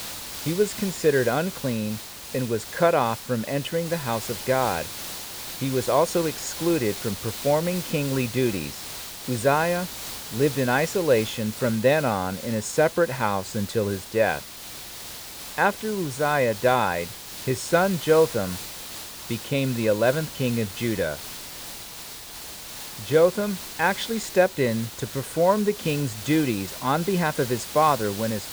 he was considered unclean and was cut off from entering the house of God. He was also excluded from performing kingly duties. Uzziah lived in isolation from then on in a separate house until his death. After Uzziah died, his son Jotham. Became the 11th king of Judah. Jotham actually stepped in to perform the king's duties on behalf of his father when his